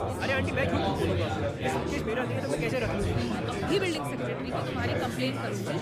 अरे आंटी मैं झूठ क्यों बोलूंगा सूटकेस मेरा नहीं है तो मैं कैसे रख लू मैं अब भी बिल्डिंग सेक्रेटरी को तुम्हारी कंप्लेन करूंगी